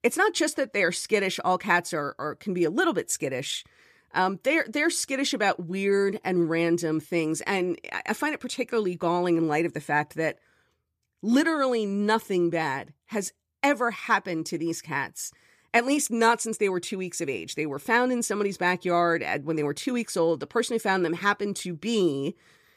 It's not just that they're skittish, all cats are, are can be a little bit skittish. Um, they're they're skittish about weird and random things, and I find it particularly galling in light of the fact that literally nothing bad has ever happened to these cats. At least not since they were two weeks of age. They were found in somebody's backyard and when they were two weeks old. The person who found them happened to be